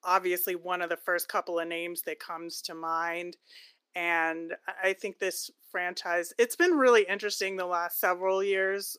obviously one of the first couple of names that comes to mind. And I think this franchise it's been really interesting the last several years